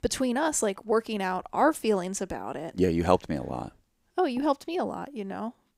between us like working out our feelings about it. Yeah, you helped me a lot. Oh, you helped me a lot. You know,